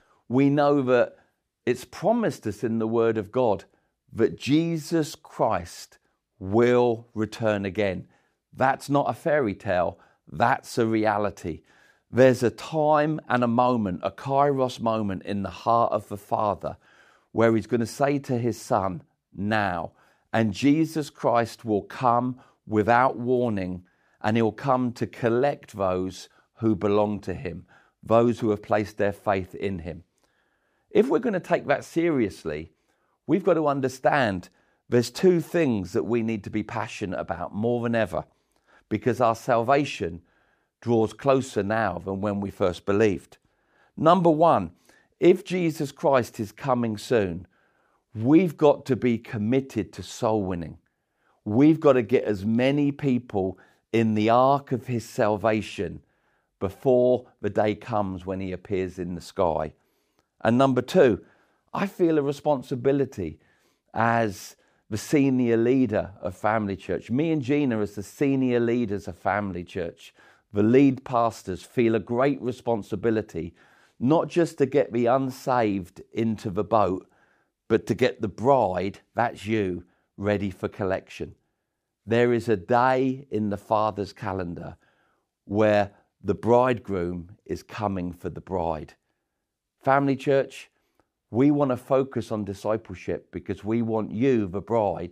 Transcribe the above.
we know that. It's promised us in the Word of God that Jesus Christ will return again. That's not a fairy tale, that's a reality. There's a time and a moment, a Kairos moment in the heart of the Father, where He's going to say to His Son, Now. And Jesus Christ will come without warning, and He'll come to collect those who belong to Him, those who have placed their faith in Him. If we're going to take that seriously, we've got to understand there's two things that we need to be passionate about more than ever because our salvation draws closer now than when we first believed. Number one, if Jesus Christ is coming soon, we've got to be committed to soul winning. We've got to get as many people in the ark of his salvation before the day comes when he appears in the sky. And number two, I feel a responsibility as the senior leader of Family Church. Me and Gina, as the senior leaders of Family Church, the lead pastors feel a great responsibility not just to get the unsaved into the boat, but to get the bride, that's you, ready for collection. There is a day in the Father's calendar where the bridegroom is coming for the bride. Family Church, we want to focus on discipleship because we want you, the